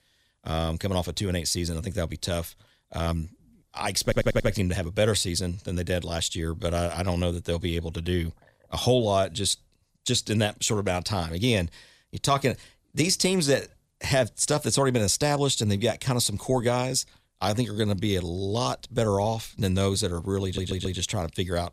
um, coming off a two and eight season i think that'll be tough um i expect him to have a better season than they did last year but I, I don't know that they'll be able to do a whole lot just just in that short amount of time again you're talking these teams that have stuff that's already been established, and they've got kind of some core guys. I think are going to be a lot better off than those that are really just trying to figure